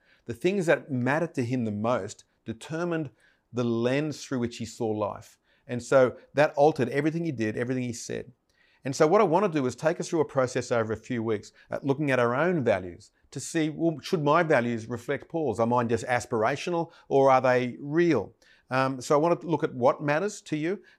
The things that mattered to him the most determined the lens through which he saw life. And so that altered everything he did, everything he said. And so, what I want to do is take us through a process over a few weeks at looking at our own values. To see, well, should my values reflect Paul's? Are mine just aspirational, or are they real? Um, so I want to look at what matters to you.